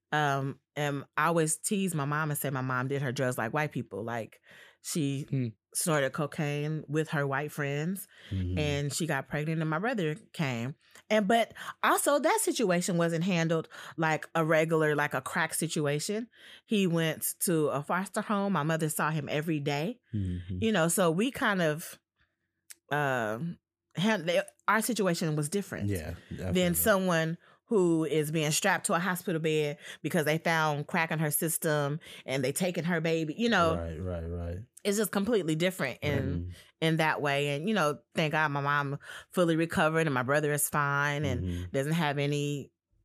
Um, and I always teased my mom and said my mom did her drugs like white people, like she mm. snorted cocaine with her white friends, mm-hmm. and she got pregnant, and my brother came. And but also that situation wasn't handled like a regular, like a crack situation. He went to a foster home. My mother saw him every day. Mm-hmm. You know, so we kind of uh, hand, our situation was different yeah, than someone who is being strapped to a hospital bed because they found cracking her system and they taking her baby you know right right right it's just completely different in mm. in that way and you know thank god my mom fully recovered and my brother is fine mm-hmm. and doesn't have any